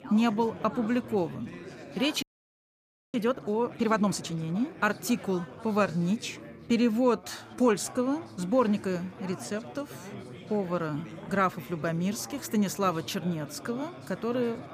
не был опубликован. Речь идет о переводном сочинении «Артикул поварнич», перевод польского сборника рецептов Повара графов Любомирских Станислава Чернецкого, которая